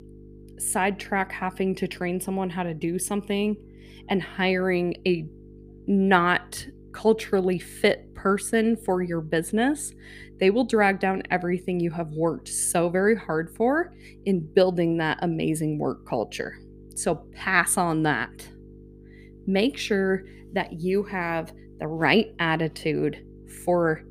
sidetrack having to train someone how to do something and hiring a not culturally fit person for your business, they will drag down everything you have worked so very hard for in building that amazing work culture. So pass on that. Make sure that you have. The right attitude for